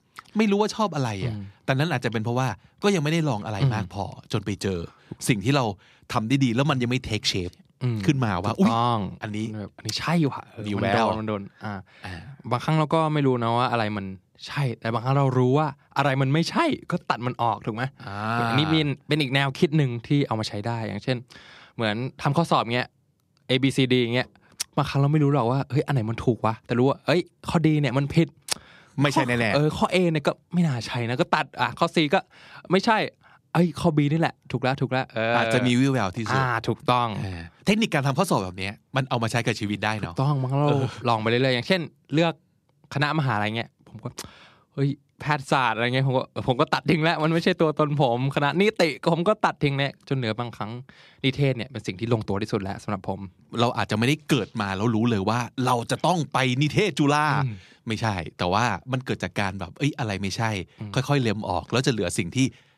บไม่รู้ว่าชอบอะไรอะ่ะต่นั้นอาจจะเป็นเพราะว่าก็ยังไม่ได้ลองอะไรมากพอจนไปเจอสิ่งที่เราทำํำดีๆแล้วมันยังไม่ take s h a p ขึ้นมาว่าอ,อุ้ยอันนี้อันนี้ใช่อยู่ค่ะมันโดนมันโด,ด,ดนดอ่าบางครั้งเราก็ไม่รู้นะว่าอะไรมันใช่แต่บางครั้งเรารู้ว่าอะไรมันไม่ใช่ก็ตัดมันออกถูกไหมอันนี้เป็นอีกแนวคิดหนึ่งที่เอามาใช้ได้อย่างเช่นเหมือนทําข้อสอบเงี้ย A B C D เงี้ยบางครั้งเราไม่รู้หรอกว่าเฮ้ยอันไหนมันถูกวะแต่รู้ว่าเอ้ยข้อ D เนี่ยมันผิดไม่ใช่แน่ๆเออข้อ A เนี่ยก็ไม่น่าใช่นะก็ตัดอ่ะข้อ C ก็ไม่ใช่เอ้ข้อ B นี่แหละถูกแล้วถูกแล้วอาจจะมีวิวแววที่สุดถูกต้องเทคนิคการทําข้อสอบแบบนี้มันเอามาใช้เกิดชีวิตได้เนาะถูกต้องั้งราลองไปเรื่อยๆอย่างเช่นเลือกคณะมหาอะไรเงี้ยผมก็เฮ้ยแพทยศาสตร์อะไรเงี้ยผมก็ผมก็ตัดทิ้งแล้วมันไม่ใช่ตัวตนผมขณะนิติผมก็ตัดทิ้งแี่ยจนเหลือบางครั้งนิเทศเนี่ยเป็นสิ่งที่ลงตัวที่สุดแล้วสาหรับผมเราอาจจะไม่ได้เกิดมาแล้วรู้เลยว่าเราจะต้องไปนิเทศจุฬาไม่ใช่แต่ว่ามันเกิดจากการแบบเอ้ยอะไรไม่ใช่ค่อยๆเล็มออกแล้วจะเหลือสิ่งที